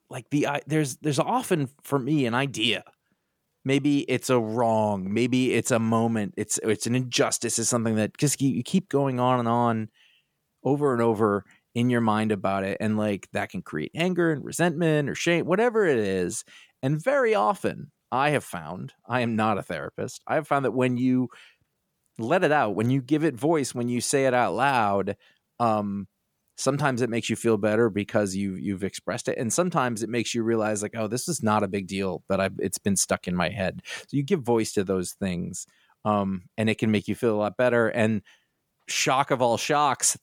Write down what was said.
like the, I, there's, there's often for me an idea Maybe it's a wrong, maybe it's a moment, it's it's an injustice is something that because you keep going on and on over and over in your mind about it, and like that can create anger and resentment or shame, whatever it is. And very often I have found, I am not a therapist, I have found that when you let it out, when you give it voice, when you say it out loud, um Sometimes it makes you feel better because you've, you've expressed it. And sometimes it makes you realize, like, oh, this is not a big deal, but I've, it's been stuck in my head. So you give voice to those things um, and it can make you feel a lot better. And shock of all shocks,